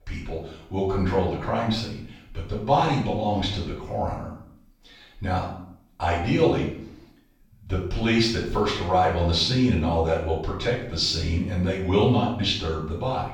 people will control the crime scene. But the body belongs to the coroner. Now, ideally, the police that first arrive on the scene and all that will protect the scene and they will not disturb the body.